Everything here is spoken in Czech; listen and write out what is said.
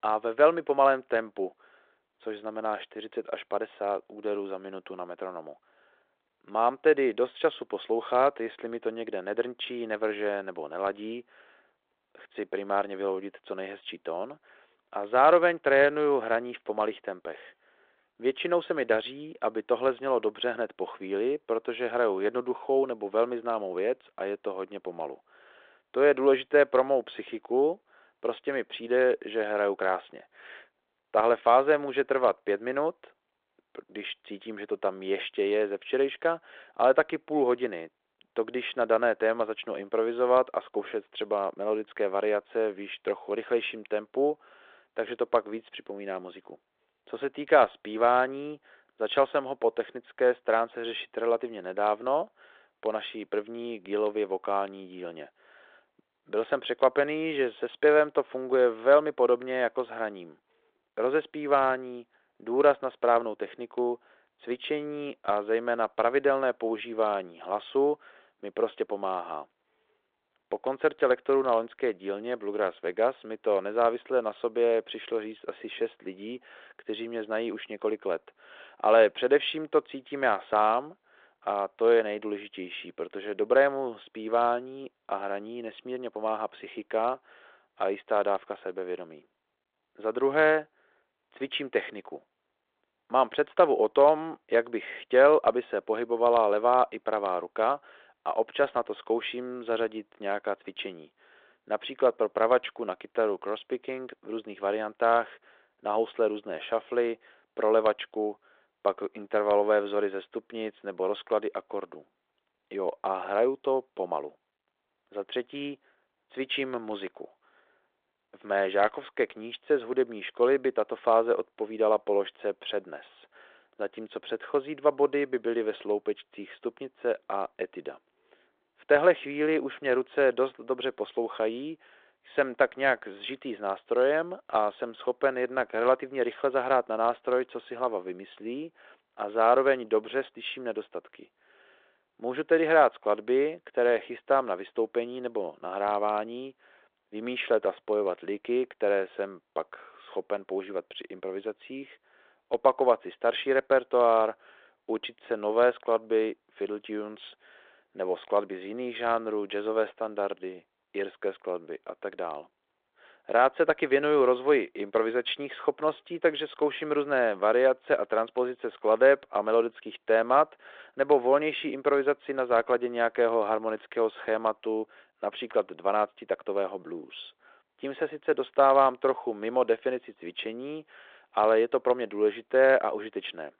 a ve velmi pomalém tempu, což znamená 40 až 50 úderů za minutu na metronomu. Mám tedy dost času poslouchat, jestli mi to někde nedrnčí, nevrže nebo neladí. Chci primárně vyloudit co nejhezčí tón. A zároveň trénuju hraní v pomalých tempech. Většinou se mi daří, aby tohle znělo dobře hned po chvíli, protože hraju jednoduchou nebo velmi známou věc a je to hodně pomalu. To je důležité pro mou psychiku, prostě mi přijde, že hraju krásně. Tahle fáze může trvat pět minut, když cítím, že to tam ještě je ze včerejška, ale taky půl hodiny. To, když na dané téma začnu improvizovat a zkoušet třeba melodické variace v již trochu rychlejším tempu, takže to pak víc připomíná muziku. Co se týká zpívání, začal jsem ho po technické stránce řešit relativně nedávno, po naší první gilově vokální dílně. Byl jsem překvapený, že se zpěvem to funguje velmi podobně jako s hraním. Rozespívání, důraz na správnou techniku, cvičení a zejména pravidelné používání hlasu mi prostě pomáhá. Po koncertě lektorů na loňské dílně Bluegrass Vegas mi to nezávisle na sobě přišlo říct asi šest lidí, kteří mě znají už několik let. Ale především to cítím já sám a to je nejdůležitější, protože dobrému zpívání a hraní nesmírně pomáhá psychika a jistá dávka sebevědomí. Za druhé cvičím techniku. Mám představu o tom, jak bych chtěl, aby se pohybovala levá i pravá ruka, a občas na to zkouším zařadit nějaká cvičení. Například pro pravačku na kytaru crosspicking v různých variantách, na housle různé šafly, pro levačku, pak intervalové vzory ze stupnic nebo rozklady akordů. Jo, a hraju to pomalu. Za třetí cvičím muziku. V mé žákovské knížce z hudební školy by tato fáze odpovídala položce přednes. Zatímco předchozí dva body by byly ve sloupečcích stupnice a etida. V téhle chvíli už mě ruce dost dobře poslouchají, jsem tak nějak zžitý s nástrojem a jsem schopen jednak relativně rychle zahrát na nástroj, co si hlava vymyslí, a zároveň dobře slyším nedostatky. Můžu tedy hrát skladby, které chystám na vystoupení nebo nahrávání, vymýšlet a spojovat liky, které jsem pak schopen používat při improvizacích, opakovat si starší repertoár, učit se nové skladby Fiddle Tunes nebo skladby z jiných žánrů, jazzové standardy, irské skladby a tak Rád se taky věnuju rozvoji improvizačních schopností, takže zkouším různé variace a transpozice skladeb a melodických témat, nebo volnější improvizaci na základě nějakého harmonického schématu, například 12 taktového blues. Tím se sice dostávám trochu mimo definici cvičení, ale je to pro mě důležité a užitečné.